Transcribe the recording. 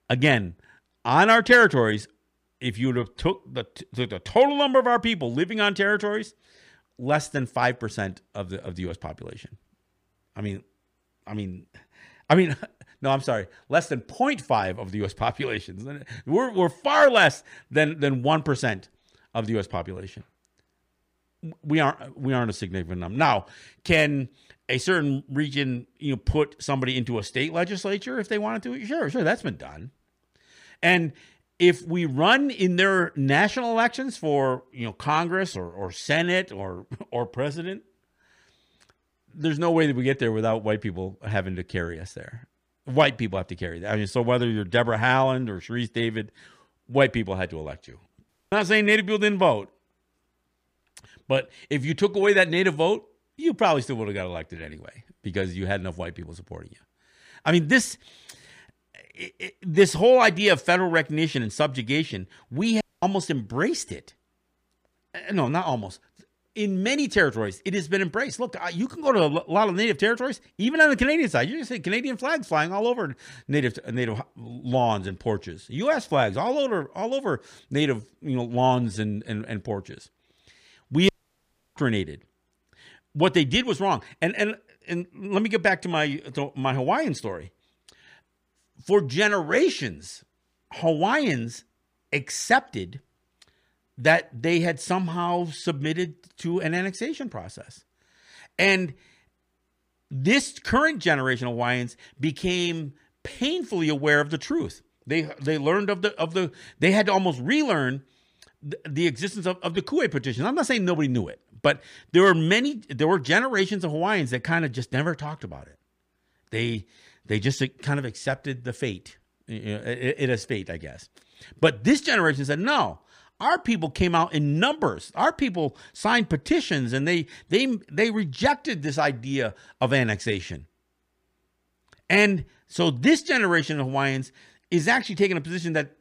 again on our territories, if you would have took the, took the total number of our people living on territories, less than five of the, percent of the US population. I mean, I mean I mean no, I'm sorry, less than 0.5 of the US population. We're, we're far less than, than 1% of the US population. We aren't we aren't a significant number. Now, can a certain region, you know, put somebody into a state legislature if they wanted to. Sure, sure, that's been done. And if we run in their national elections for you know Congress or, or Senate or, or President, there's no way that we get there without white people having to carry us there. White people have to carry that. I mean, so whether you're Deborah Holland or Sharice David, white people had to elect you. I'm not saying Native people didn't vote, but if you took away that native vote. You probably still would have got elected anyway, because you had enough white people supporting you. I mean this, it, it, this whole idea of federal recognition and subjugation, we have almost embraced it. no, not almost. In many territories, it has been embraced. Look, you can go to a lot of native territories, even on the Canadian side, you can see Canadian flags flying all over native, native lawns and porches, U.S flags all over, all over native you know, lawns and, and, and porches. We have indoctrinated. What they did was wrong, and, and and let me get back to my to my Hawaiian story. For generations, Hawaiians accepted that they had somehow submitted to an annexation process, and this current generation of Hawaiians became painfully aware of the truth. They, they learned of the, of the they had to almost relearn the, the existence of, of the Kuwait petition. I'm not saying nobody knew it. But there were many there were generations of Hawaiians that kind of just never talked about it they They just kind of accepted the fate it as fate, I guess, but this generation said no, our people came out in numbers, our people signed petitions, and they, they they rejected this idea of annexation and so this generation of Hawaiians is actually taking a position that